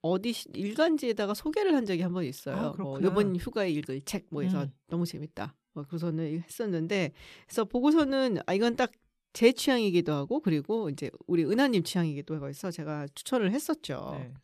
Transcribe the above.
어디 일간지에다가 소개를 한 적이 한번 있어요. 이번 아, 뭐, 휴가에 읽을 책 뭐에서 음. 너무 재밌다. 뭐, 그래서 했었는데, 그래서 보고서는 아 이건 딱. 제 취향이기도 하고 그리고 이제 우리 은하님 취향이기도 해서 제가 추천을 했었죠.